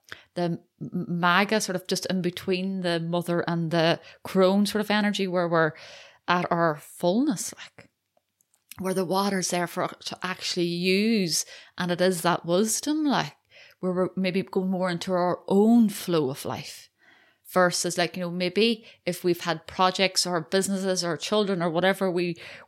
the maga sort of just in between the mother and the crone sort of energy where we're at our fullness like where the water's there for us to actually use and it is that wisdom like where we're maybe going more into our own flow of life versus like you know maybe if we've had projects or businesses or children or whatever we